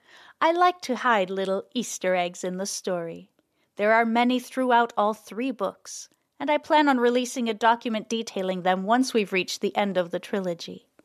I like to hide little Easter eggs in the story. There are many throughout all three books, and I plan on releasing a document detailing them once we've reached the end of the trilogy.